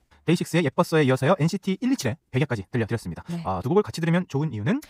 데이식스의 예뻐서에 이어서요. NCT 127에 백야까지 들려드렸습니다. 네. 아, 두 곡을 같이 들으면 좋은 이유는